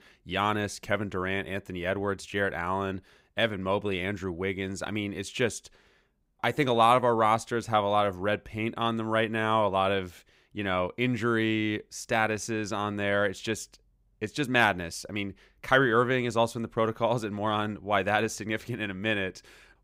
Giannis, Kevin Durant, Anthony Edwards, Jared Allen, Evan Mobley, Andrew Wiggins. I mean, it's just. I think a lot of our rosters have a lot of red paint on them right now. A lot of you know injury statuses on there. It's just, it's just madness. I mean, Kyrie Irving is also in the protocols, and more on why that is significant in a minute.